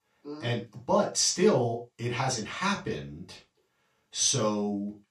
and but still, it hasn't happened. So